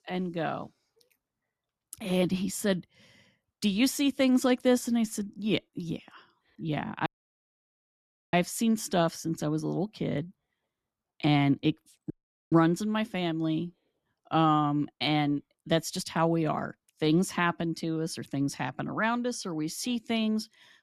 and go and he said do you see things like this and i said yeah yeah yeah i've seen stuff since i was a little kid and it runs in my family um, and that's just how we are things happen to us or things happen around us or we see things